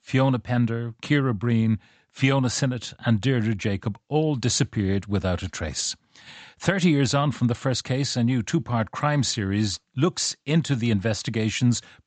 Fiona Pender, Kira Breen, Fiona Sinnott and Deirdre Jacob all disappeared without a trace. Thirty years on from the first case, a new two-part crime series looks into the investigations